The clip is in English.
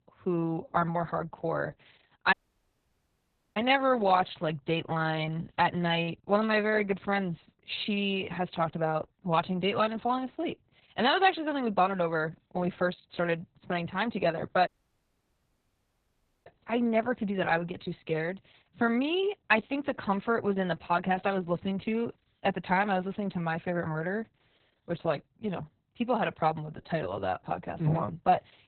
who are more hardcore. I never watched like Dateline at night. One of my very good friends, she has talked about watching Dateline and falling asleep. And that was actually something we bonded over when we first started spending time together, but I never could do that. I would get too scared. For me, I think the comfort was in the podcast I was listening to at the time. I was listening to My Favorite Murder, which like, you know, people had a problem with the title of that podcast mm-hmm. alone, but